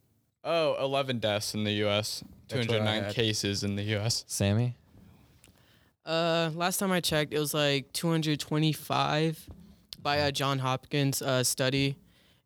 Oh 11 deaths in the U.S. 209 cases in the U.S. Sammy? Uh, last time I checked, it was like 225 by a John Hopkins uh, study.